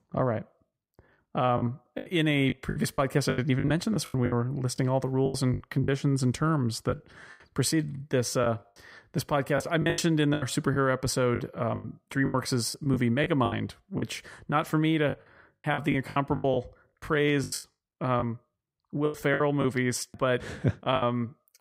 All right. Um, in a previous podcast I didn't even mention this when we were listing all the rules and conditions and terms that preceded this uh this podcast. I mentioned in our superhero episode um DreamWorks' movie Megamind, which not for me to have the incomparable praise um Will Ferrell movies, but um